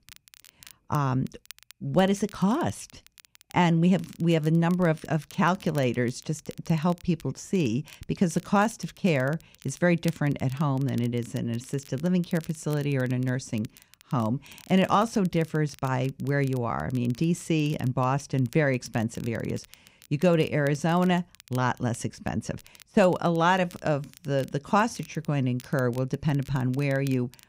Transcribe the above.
Um, what is it cost? And we have we have a number of, of calculators just to, to help people see because the cost of care is very different at home than it is in an assisted living care facility or in a nursing home. And it also differs by where you are. I mean DC and Boston, very expensive areas. You go to Arizona Lot less expensive. So, a lot of, of the, the costs that you're going to incur will depend upon where you